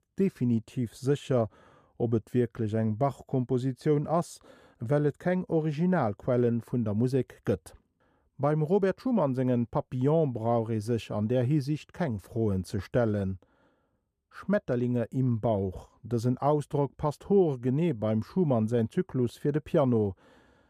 definitiv sicher, ob es wirklich ein Bach-Komposition ist, weil es keine Originalquellen von der Musik gibt. Beim Robert Schumann singen Papillon brauche ich sich an der kein Frohen zu stellen. Schmetterlinge im Bauch, dessen Ausdruck passt hoch beim Schumann sein Zyklus für de Piano,